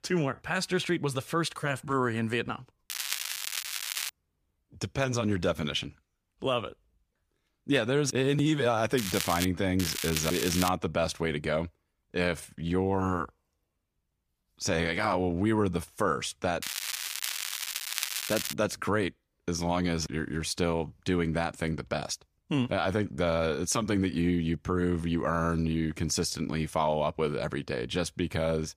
two more. Pastor Street was the first craft brewery in Vietnam. Depends on your definition. Love it. Yeah, there's, and even I think defining things is is not the best way to go. If you're saying like, oh, well, we were the first. That that's that's great as long as you're you're still doing that thing the best. Hmm. I think the it's something that you you prove you earn you consistently follow up with every day. Just because